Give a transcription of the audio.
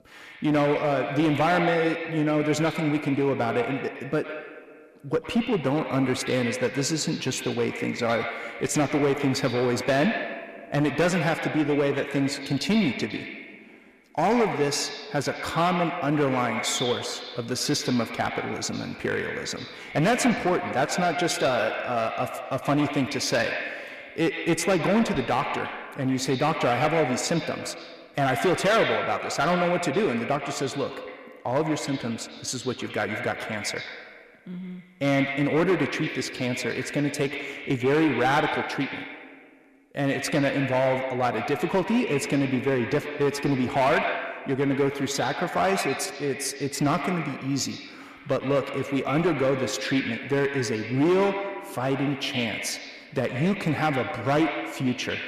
You know, uh, the environment, you know, there's nothing we can do about it. And, but what people don't understand is that this isn't just the way things are. It's not the way things have always been. And it doesn't have to be the way that things continue to be. All of this has a common underlying source of the system of capitalism and imperialism. And that's important. That's not just a, a, a, f- a funny thing to say. It, it's like going to the doctor and you say, Doctor, I have all these symptoms and I feel terrible about this. I don't know what to do. And the doctor says, Look, all of your symptoms, this is what you've got you've got cancer. Mm-hmm. And in order to treat this cancer, it's going to take a very radical treatment and it's going to involve a lot of difficulty. It's going to be very diff- it's going to be hard. You're going to go through sacrifice. It's it's it's not going to be easy. But look, if we undergo this treatment, there is a real fighting chance that you can have a bright future.